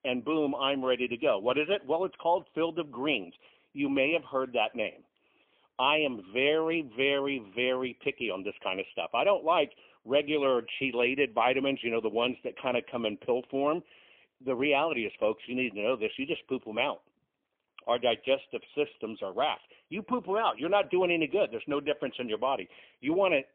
and boom, I'm ready to go. What is it? Well, it's called Filled of Greens. You may have heard that name. I am very, very, very picky on this kind of stuff. I don't like regular chelated vitamins, you know, the ones that kind of come in pill form. The reality is, folks, you need to know this. You just poop them out. Our digestive systems are racked. You poop them out, you're not doing any good. There's no difference in your body. You want an